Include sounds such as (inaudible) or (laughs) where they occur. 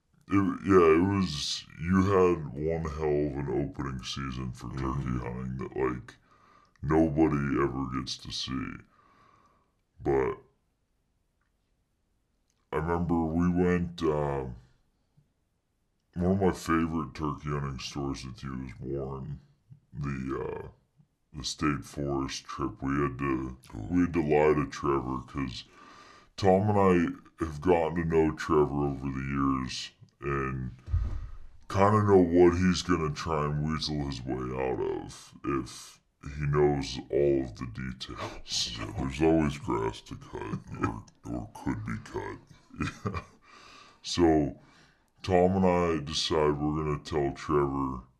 it, yeah it was you had one hell of an opening season for turkey mm-hmm. hunting that like nobody ever gets to see, but I remember we went uh, one of my favorite turkey hunting stores with you was Warren the uh, the state forest trip we had to Ooh. we had to lie to Trevor because Tom and I have gotten to know Trevor over the years and kind of know what he's gonna try and weasel his way out of if he knows all of the details yeah so. there's always grass to cut (laughs) yeah. or or could be cut yeah so. Tom and I decide we're gonna tell Trevor